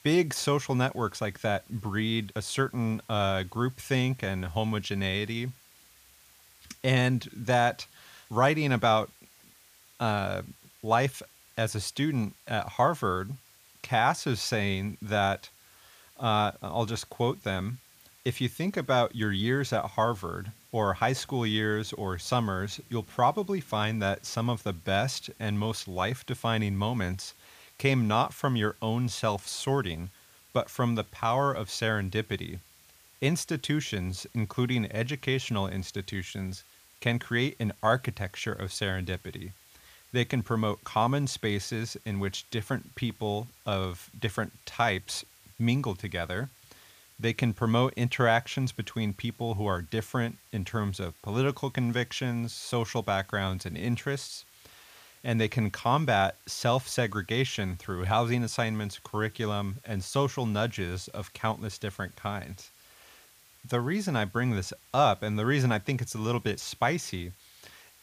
big social networks like that breed a certain uh, groupthink and homogeneity. And that writing about uh, life as a student at Harvard, Cass is saying that, uh, I'll just quote them if you think about your years at Harvard, or high school years or summers you'll probably find that some of the best and most life-defining moments came not from your own self-sorting but from the power of serendipity institutions including educational institutions can create an architecture of serendipity they can promote common spaces in which different people of different types mingle together they can promote interactions between people who are different in terms of political convictions, social backgrounds, and interests. And they can combat self segregation through housing assignments, curriculum, and social nudges of countless different kinds. The reason I bring this up and the reason I think it's a little bit spicy